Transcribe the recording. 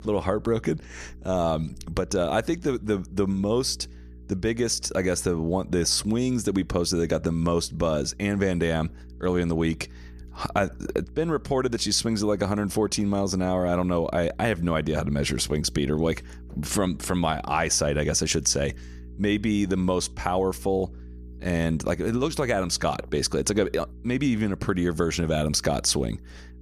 a little heartbroken. Um, But uh, I think the the the most the biggest I guess the one the swings that we posted that got the most buzz and Van Dam early in the week. I, it's been reported that she swings at like 114 miles an hour. I don't know. I i have no idea how to measure swing speed, or like from from my eyesight, I guess I should say. Maybe the most powerful and like it looks like Adam Scott, basically. It's like a maybe even a prettier version of Adam Scott swing.